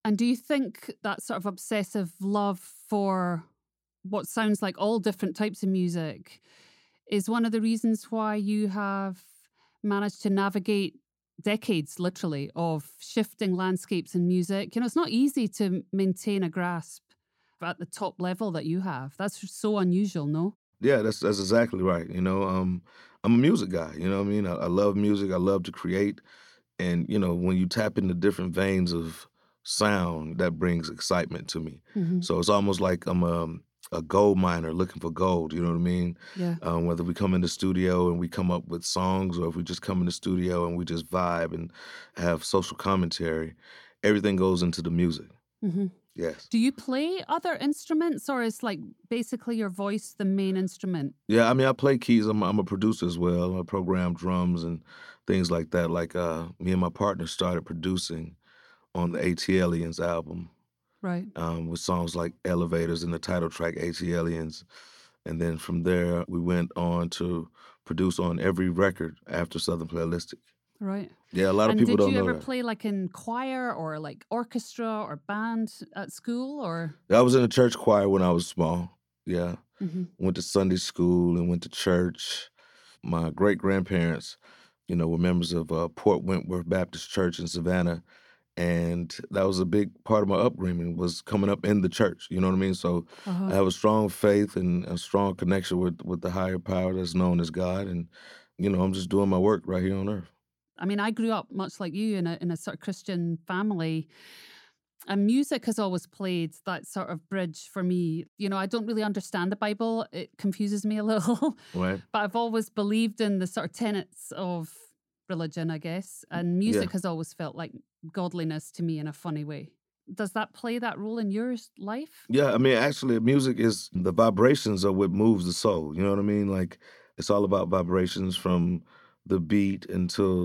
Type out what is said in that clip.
and do you think that sort of obsessive love for what sounds like all different types of music, is one of the reasons why you have managed to navigate decades, literally, of shifting landscapes in music. You know, it's not easy to maintain a grasp at the top level that you have. That's so unusual, no? Yeah, that's that's exactly right. You know, um, I'm a music guy. You know, what I mean, I, I love music. I love to create, and you know, when you tap into different veins of sound, that brings excitement to me. Mm-hmm. So it's almost like I'm a a gold miner looking for gold. You know what I mean. Yeah. Um, whether we come in the studio and we come up with songs, or if we just come in the studio and we just vibe and have social commentary, everything goes into the music. Mm-hmm. Yes. Do you play other instruments, or is like basically your voice the main instrument? Yeah, I mean, I play keys. I'm, I'm a producer as well. I program drums and things like that. Like uh, me and my partner started producing on the Atlians album. Right. Um, with songs like Elevators and the title track A.T. Aliens. And then from there we went on to produce on Every Record after Southern Playlistic. Right. Yeah, a lot of and people did don't. Did you know ever that. play like in choir or like orchestra or band at school or I was in a church choir when I was small, yeah. Mm-hmm. Went to Sunday school and went to church. My great-grandparents, you know, were members of uh, Port Wentworth Baptist Church in Savannah. And that was a big part of my upbringing, was coming up in the church. You know what I mean? So uh-huh. I have a strong faith and a strong connection with, with the higher power that's known as God. And, you know, I'm just doing my work right here on earth. I mean, I grew up much like you in a in a sort of Christian family. And music has always played that sort of bridge for me. You know, I don't really understand the Bible, it confuses me a little. Right. But I've always believed in the sort of tenets of. Religion, I guess. And music yeah. has always felt like godliness to me in a funny way. Does that play that role in your life? Yeah, I mean, actually, music is the vibrations are what moves the soul. You know what I mean? Like it's all about vibrations from the beat until